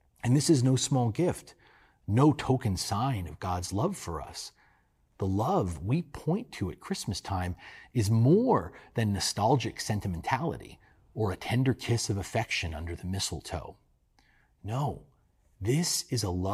And this is no small gift, no token sign of God's love for us. The love we point to at Christmas time is more than nostalgic sentimentality. Or a tender kiss of affection under the mistletoe. No, this is a